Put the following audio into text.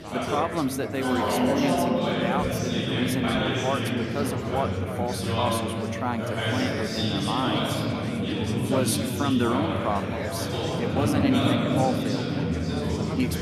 The problems that they were experiencing and the doubts that had arisen in their hearts because of what the false apostles were trying to plant within their minds was from their own problems. It wasn't anything Paul failed in. He